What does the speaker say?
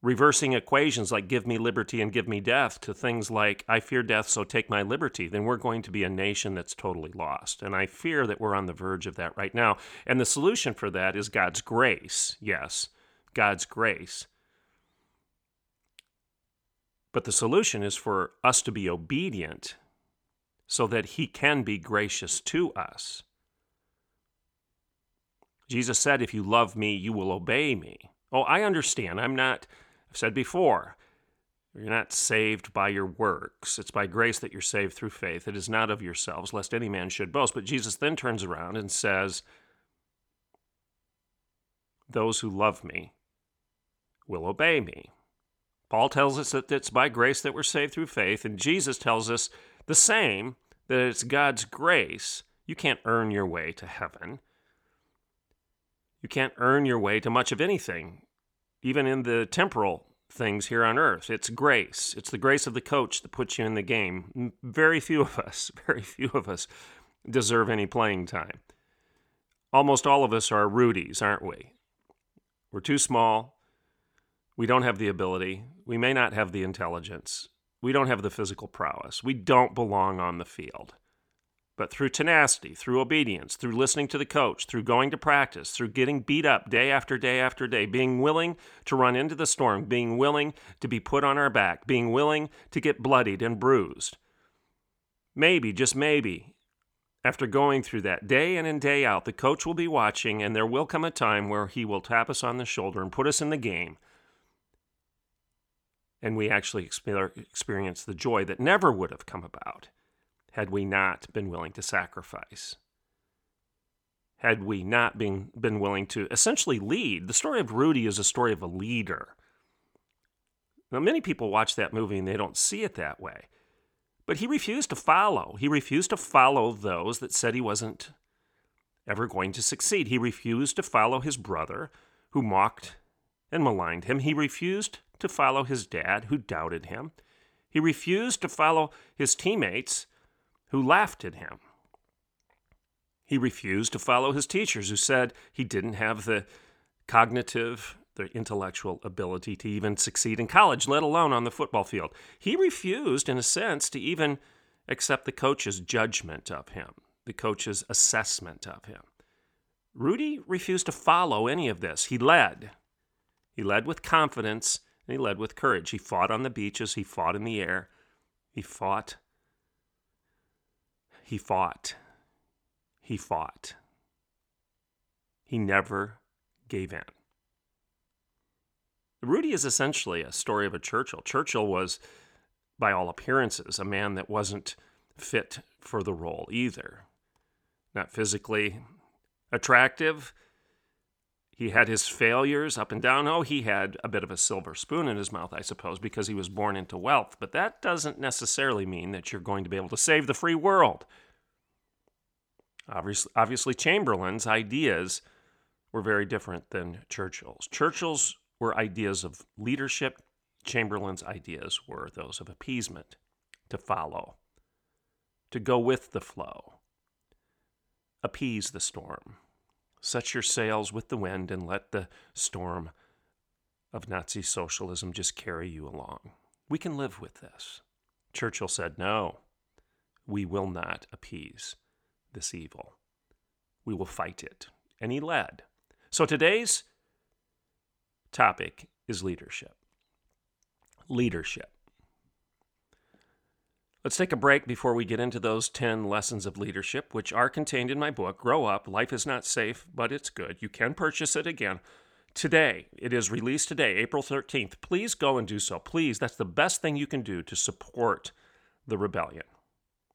reversing equations like give me liberty and give me death to things like i fear death so take my liberty then we're going to be a nation that's totally lost and i fear that we're on the verge of that right now and the solution for that is god's grace yes god's grace but the solution is for us to be obedient so that He can be gracious to us. Jesus said, If you love me, you will obey me. Oh, I understand. I'm not, I've said before, you're not saved by your works. It's by grace that you're saved through faith. It is not of yourselves, lest any man should boast. But Jesus then turns around and says, Those who love me will obey me. Paul tells us that it's by grace that we're saved through faith, and Jesus tells us the same that it's God's grace. You can't earn your way to heaven. You can't earn your way to much of anything, even in the temporal things here on earth. It's grace. It's the grace of the coach that puts you in the game. Very few of us, very few of us, deserve any playing time. Almost all of us are rooties, aren't we? We're too small. We don't have the ability. We may not have the intelligence. We don't have the physical prowess. We don't belong on the field. But through tenacity, through obedience, through listening to the coach, through going to practice, through getting beat up day after day after day, being willing to run into the storm, being willing to be put on our back, being willing to get bloodied and bruised. Maybe, just maybe, after going through that day in and day out, the coach will be watching and there will come a time where he will tap us on the shoulder and put us in the game. And we actually experience the joy that never would have come about had we not been willing to sacrifice. Had we not been willing to essentially lead. The story of Rudy is a story of a leader. Now, many people watch that movie and they don't see it that way. But he refused to follow. He refused to follow those that said he wasn't ever going to succeed. He refused to follow his brother who mocked and maligned him. He refused. To follow his dad who doubted him. He refused to follow his teammates who laughed at him. He refused to follow his teachers who said he didn't have the cognitive, the intellectual ability to even succeed in college, let alone on the football field. He refused, in a sense, to even accept the coach's judgment of him, the coach's assessment of him. Rudy refused to follow any of this. He led. He led with confidence he led with courage he fought on the beaches he fought in the air he fought he fought he fought he never gave in rudy is essentially a story of a churchill churchill was by all appearances a man that wasn't fit for the role either not physically attractive he had his failures up and down. Oh, he had a bit of a silver spoon in his mouth, I suppose, because he was born into wealth. But that doesn't necessarily mean that you're going to be able to save the free world. Obviously, Chamberlain's ideas were very different than Churchill's. Churchill's were ideas of leadership, Chamberlain's ideas were those of appeasement, to follow, to go with the flow, appease the storm. Set your sails with the wind and let the storm of Nazi socialism just carry you along. We can live with this. Churchill said, No, we will not appease this evil. We will fight it. And he led. So today's topic is leadership. Leadership. Let's take a break before we get into those 10 lessons of leadership which are contained in my book Grow Up Life is Not Safe but It's Good. You can purchase it again today. It is released today, April 13th. Please go and do so. Please, that's the best thing you can do to support the rebellion.